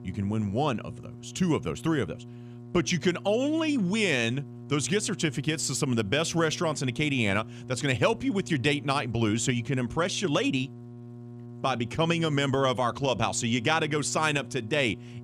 You can win one of those, two of those, three of those. But you can only win those gift certificates to some of the best restaurants in Acadiana that's going to help you with your date night blues so you can impress your lady by becoming a member of our clubhouse. So you got to go sign up today.